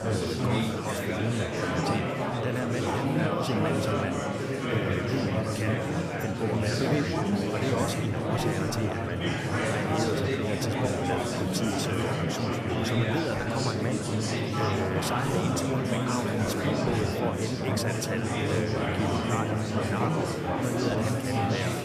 øh, godt, også for lignende kriminalitet. Den her mand, han er også en mand, som man øh, ved kan finde på at være bevæbnet. Og det er også en af årsagerne til, at man jo har allieret sig på det her tidspunkt med politiets øh, aktionsstyrke Så man ved, at der kommer en mand, Øh, sejlende ind til Olbæk havn i en speedbåd for at hente x antal øh, kilo n- narko, og man ved, at han kan være